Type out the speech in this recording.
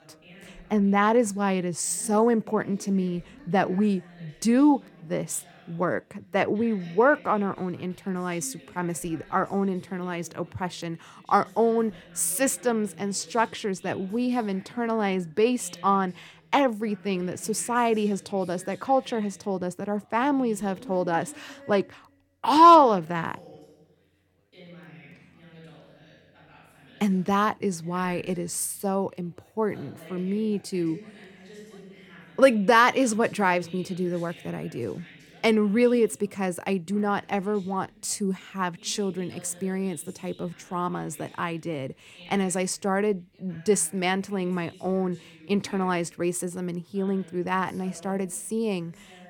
And that is why it is so important to me that we do this work, that we work on our own internalized supremacy, our own internalized oppression, our own systems and structures that we have internalized based on everything that society has told us, that culture has told us, that our families have told us. Like all of that. And that is why it is so important for me to, like, that is what drives me to do the work that I do. And really, it's because I do not ever want to have children experience the type of traumas that I did. And as I started dismantling my own internalized racism and healing through that, and I started seeing,